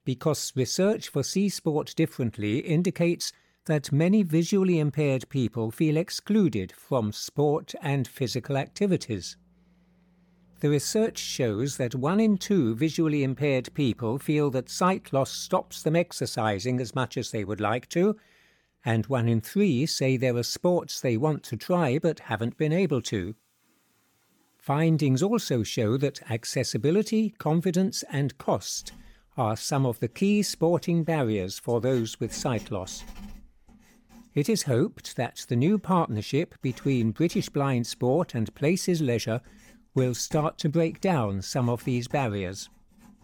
because research for SeaSport Differently indicates that many visually impaired people feel excluded from sport and physical activities. The research shows that one in two visually impaired people feel that sight loss stops them exercising as much as they would like to, and one in three say there are sports they want to try but haven't been able to. Findings also show that accessibility, confidence, and cost are some of the key sporting barriers for those with sight loss. It is hoped that the new partnership between British Blind Sport and Places Leisure will start to break down some of these barriers.